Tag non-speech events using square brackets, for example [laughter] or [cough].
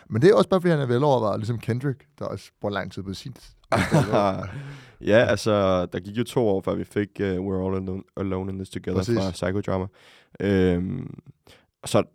Men det er også bare, fordi han er velovervejet, ligesom Kendrick, der også bruger lang tid på sin. [laughs] Ja, ja, altså, der gik jo to år før vi fik uh, We're All Alone, Alone in This Together Præcis. fra Psychodrama. Øhm, så